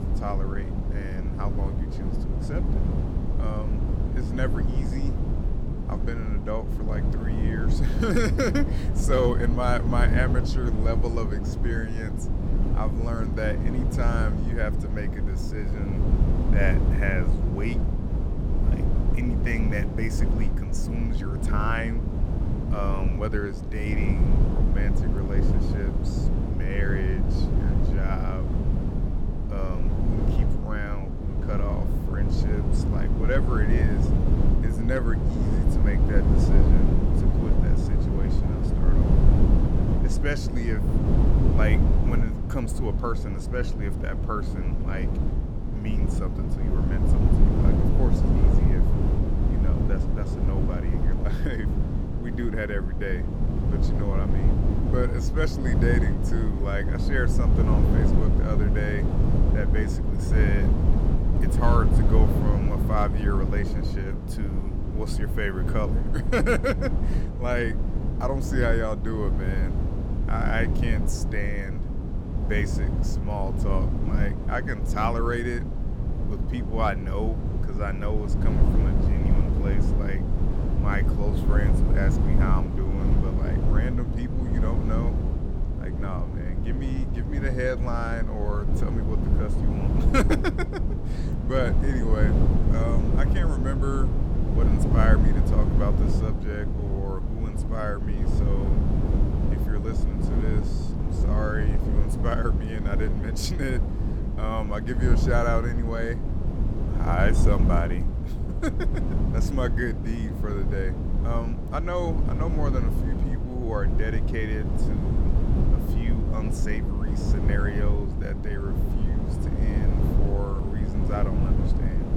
to tolerate and how long you choose to accept it. Um, it's never easy. I've been an adult for like three years. so, in my, my amateur level of experience, I've learned that anytime you have to make a decision that has weight, like anything that basically consumes your time, um, whether it's dating, romantic relationships, marriage, your job, um, who to keep around, who to cut off, friendships, like whatever it is it's never easy to make that decision to quit that situation and start over especially if like when it comes to a person especially if that person like means something to you or meant something to you like of course it's easy if you know that's that's a nobody in your life we do that every day but you know what i mean but especially dating too like i shared something on facebook the other day that basically said it's hard to go from a five-year relationship to what's your favorite color. like, I don't see how y'all do it, man. I-, I can't stand basic small talk. Like, I can tolerate it with people I know because I know it's coming from a genuine place. Like my close friends who ask me how I'm doing, but like random people you don't know, like no, nah, man. Give me give me the headline or tell me what the cuss you want. but anyway um, i can't remember what inspired me to talk about this subject or who inspired me so if you're listening to this i'm sorry if you inspired me and i didn't mention it um, i'll give you a shout out anyway hi somebody that's my good deed for the day um, i know i know more than a few people who are dedicated to a few unsavory scenarios that they refuse to end for reasons I don't understand.